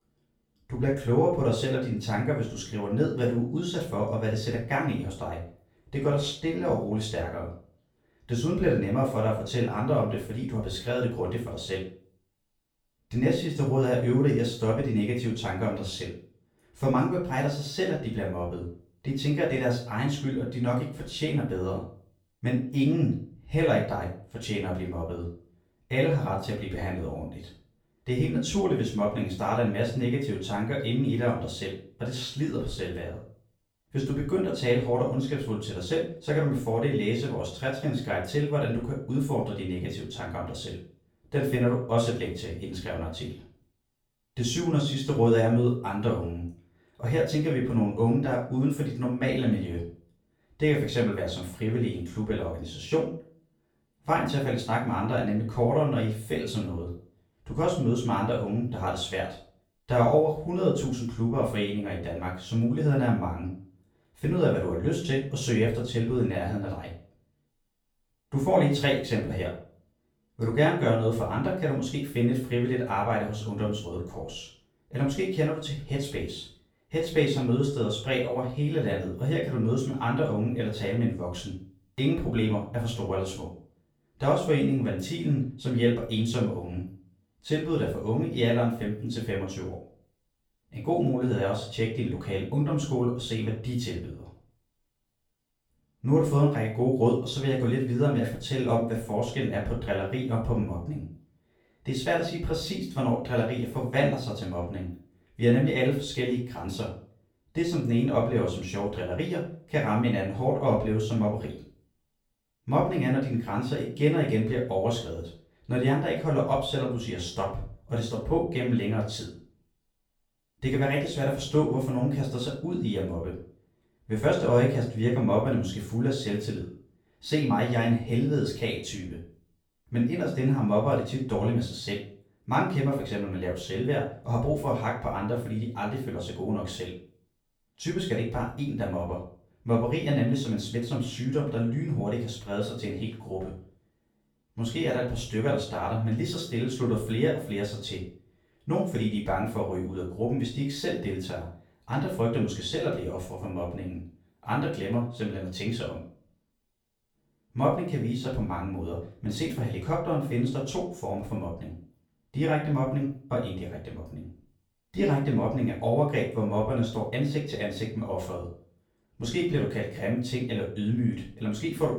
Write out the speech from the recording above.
Du bliver klogere på dig selv og dine tanker, hvis du skriver ned, hvad du er udsat for, og hvad det sætter gang i hos dig. Det gør dig stille og roligt stærkere. Desuden bliver det nemmere for dig at fortælle andre om det, fordi du har beskrevet det grundigt for dig selv. Det næste sidste råd er at øve dig i at stoppe de negative tanker om dig selv. For mange bebrejder sig selv, at de bliver mobbet. De tænker, at det er deres egen skyld, og de nok ikke fortjener bedre. Men ingen, heller ikke dig, fortjener at blive mobbet. Alle har ret til at blive behandlet ordentligt. Det er helt naturligt, hvis mobbningen starter en masse negative tanker inden i dig om dig selv, og det slider på selvværdet. Hvis du begynder at tale hårdt og ondskabsfuldt til dig selv, så kan du med fordel læse vores guide til, hvordan du kan udfordre de negative tanker om dig selv. Den finder du også et link til i den skrevne artikel. Det syvende og sidste råd er at møde andre unge. Og her tænker vi på nogle unge, der er uden for dit normale miljø. Det kan fx være som frivillig i en klub eller organisation. Vejen til at falde i snak med andre er nemlig kortere, når I er fælles om noget. Du kan også mødes med andre unge, der har det svært. Der er over 100.000 klubber og foreninger i Danmark, så mulighederne er mange. Find ud af, hvad du har lyst til, og søg efter tilbud i nærheden af dig. Du får lige tre eksempler her, vil du gerne gøre noget for andre, kan du måske finde et frivilligt arbejde hos Ungdomsrådet Kors. Eller måske kender du til Headspace. Headspace har mødesteder spredt over hele landet, og her kan du mødes med andre unge eller tale med en voksen. Ingen problemer er for store eller små. Der er også foreningen Ventilen, som hjælper ensomme unge. Tilbuddet er for unge i alderen 15-25 år. En god mulighed er også at tjekke din lokale ungdomsskole og se, hvad de tilbyder. Nu har du fået en række gode råd, og så vil jeg gå lidt videre med at fortælle om, hvad forskellen er på drilleri og på mobning. Det er svært at sige præcist, hvornår drillerier forvandler sig til mobning. Vi har nemlig alle forskellige grænser. Det, som den ene oplever som sjove drillerier, kan ramme en anden hårdt og opleves som mobberi. Mobning er, når dine grænser igen og igen bliver overskredet. Når de andre ikke holder op, selvom du siger stop, og det står på gennem længere tid. Det kan være rigtig svært at forstå, hvorfor nogen kaster sig ud i at mobbe, ved første øjekast virker mobberne måske fuld af selvtillid. Se mig, jeg er en helvedes type. Men inderst inde har mobber det tit dårligt med sig selv. Mange kæmper fx med lavt selvværd og har brug for at hakke på andre, fordi de aldrig føler sig gode nok selv. Typisk er det ikke bare én, der mobber. Mobberi er nemlig som en smitsom sygdom, der lynhurtigt kan sprede sig til en hel gruppe. Måske er der et par stykker, der starter, men lige så stille slutter flere og flere sig til. Nogle fordi de er bange for at ryge ud af gruppen, hvis de ikke selv deltager. Andre frygter måske selv at blive ofre for mobbningen, andre glemmer simpelthen at tænke sig om. Mobbning kan vise sig på mange måder, men set fra helikopteren findes der to former for mobbning. Direkte mobbning og indirekte mobbning. Direkte mobbning er overgreb, hvor mobberne står ansigt til ansigt med offeret. Måske bliver du kaldt grimme ting eller ydmyget, eller måske får du